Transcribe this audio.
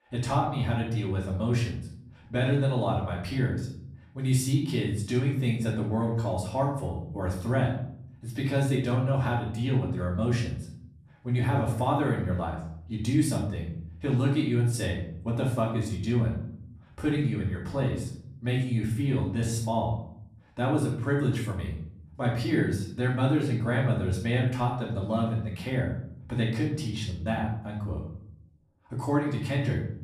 It taught me how to deal with emotions better than a lot of my peers. When you see kids doing things that the world calls harmful or a threat, it's because they don't know how to deal with their emotions. When you have a father in your life, you do something, he'll look at you and say, what the fuck is you doing? Putting you in your place, making you feel this small. That was a privilege for me. My peers, their mothers and grandmothers may have taught them the love and the care, but they couldn't teach them that." According to Kendrick,